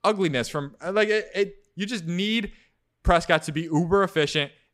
Ugliness from like it, it, you just need Prescott to be uber efficient